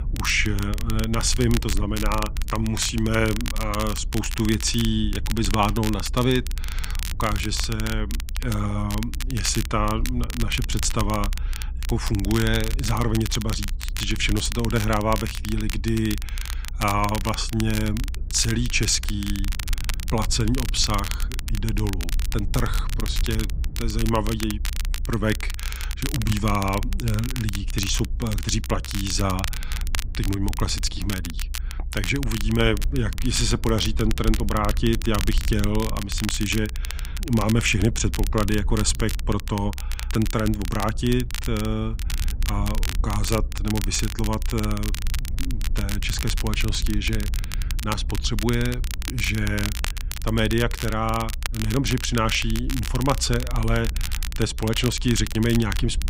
už na svým, to znamená, tam musíme spoustu věcí zvládnout, nastavit. Ukáže se, jestli ta naše představa jako funguje. Zároveň je třeba říct, že všechno se to odehrává ve chvíli, kdy vlastně celý český placený obsah jde dolů. Ten trh prostě to je zajímavý prvek, že ubývá lidí, kteří jsou, kteří platí za těch mluvím klasických médiích. Takže uvidíme, jak jestli se podaří ten trend obrátit. Já bych chtěl, a myslím si, že máme všechny předpoklady jako respekt pro to ten trend obrátit, a ukázat nebo vysvětlovat té české společnosti, že nás potřebuje, že ta média, která nejenom, že přináší informace, ale té společnosti, řekněme, nějakým